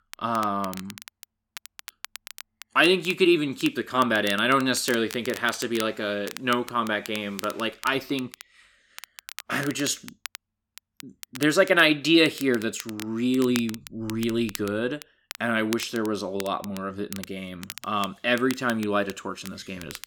I think you could even keep the combat in. I don't necessarily think it has to be like a no combat game, but like I think I would just there's like an idea here that's really really good and I wish there was a lot more of it in the game. Um every time you light a torch in this game it is